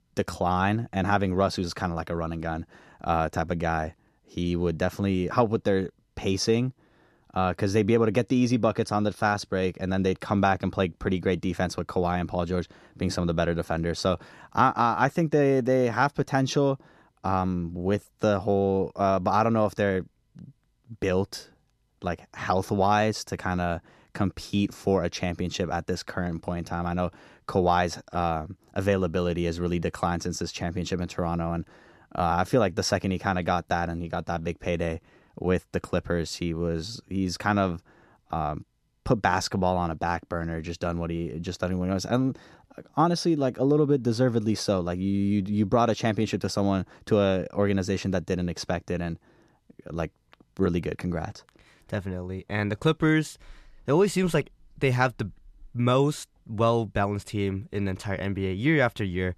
decline. And having Russ, who's kind of like a running gun uh, type of guy, he would definitely help with their pacing. Because uh, they'd be able to get the easy buckets on the fast break, and then they'd come back and play pretty great defense with Kawhi and Paul George being some of the better defenders. So I I think they they have potential um, with the whole, uh, but I don't know if they're built. Like health wise, to kind of compete for a championship at this current point in time, I know Kawhi's uh, availability has really declined since this championship in Toronto, and uh, I feel like the second he kind of got that and he got that big payday with the Clippers, he was he's kind of um, put basketball on a back burner, just done what he just done what he knows, and honestly, like a little bit deservedly so. Like you, you, you brought a championship to someone to an organization that didn't expect it, and like really good, congrats definitely and the clippers it always seems like they have the most well-balanced team in the entire nba year after year